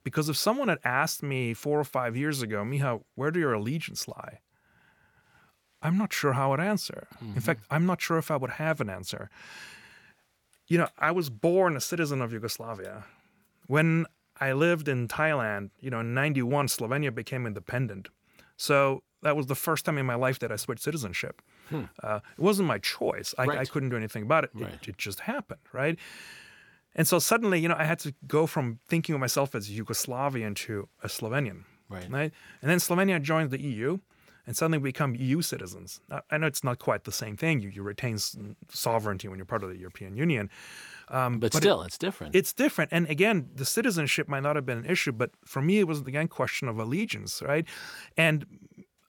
because if someone had asked me four or five years ago, Miha, where do your allegiance lie? i'm not sure how i'd answer mm-hmm. in fact i'm not sure if i would have an answer you know i was born a citizen of yugoslavia when i lived in thailand you know in 91 slovenia became independent so that was the first time in my life that i switched citizenship hmm. uh, it wasn't my choice I, right. I couldn't do anything about it it, right. it just happened right and so suddenly you know i had to go from thinking of myself as yugoslavian to a slovenian right, right? and then slovenia joined the eu and suddenly become EU citizens. I know it's not quite the same thing. You, you retain sovereignty when you're part of the European Union. Um, but, but still, it, it's different. It's different. And again, the citizenship might not have been an issue, but for me, it was not again a question of allegiance, right? And